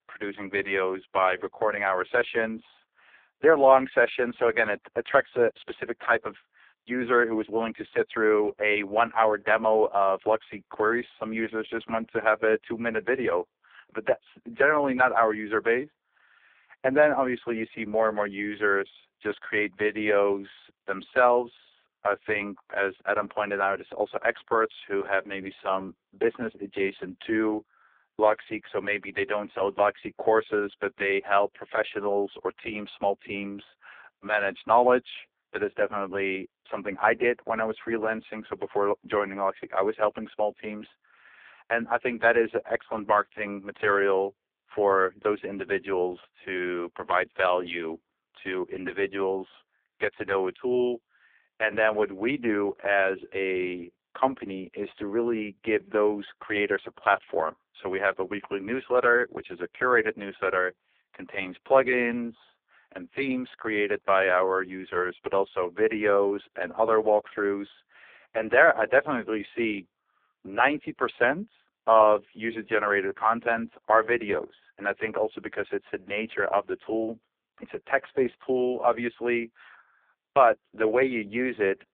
producing videos by recording our sessions. They're long sessions. So again, it attracts a specific type of user who is willing to sit through a one hour demo of Luxi queries. Some users just want to have a two-minute video, but that's generally not our user base and then obviously you see more and more users just create videos themselves i think as adam pointed out it's also experts who have maybe some business adjacent to lockseek so maybe they don't sell lockseek courses but they help professionals or teams small teams manage knowledge that is definitely something i did when i was freelancing so before joining lockseek i was helping small teams and i think that is an excellent marketing material for those individuals to provide value to individuals, get to know a tool. And then, what we do as a company is to really give those creators a platform. So, we have a weekly newsletter, which is a curated newsletter, contains plugins and themes created by our users, but also videos and other walkthroughs. And there, I definitely see 90%. Of user generated content are videos. And I think also because it's the nature of the tool. It's a text based tool, obviously, but the way you use it